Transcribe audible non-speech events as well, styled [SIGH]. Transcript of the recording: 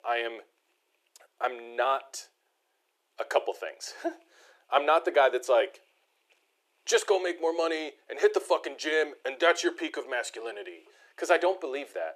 I am I'm not a couple things. [LAUGHS] I'm not the guy that's like, just go make more money and hit the fucking gym and that's your peak of masculinity. Because I don't believe